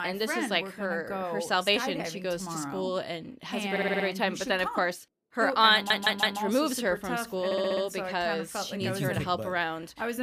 and this is like her her salvation. She goes to school and has a great time. But then of course her aunt removes her from school because she needs her to help around